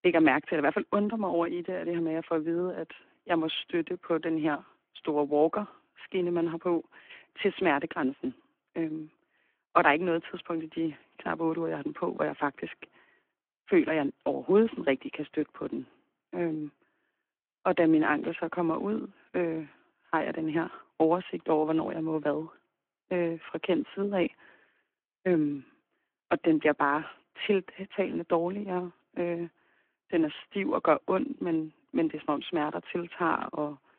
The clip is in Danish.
ikke har mærke til, eller i hvert fald undrer mig over i det, er det her med, at jeg får at vide, at jeg må støtte på den her store walker-skinne, man har på, til smertegrænsen. Øhm, og der er ikke noget tidspunkt i de knap otte uger, jeg har den på, hvor jeg faktisk føler, at jeg overhovedet sådan rigtig kan støtte på den. Øhm, og da min ankel så kommer ud, øh, har jeg den her oversigt over, hvornår jeg må vade øh, fra kendt side af. Øhm, og den bliver bare tiltalende dårligere. Øh, den er stiv og gør ondt, men, men, det er som om smerter tiltager, og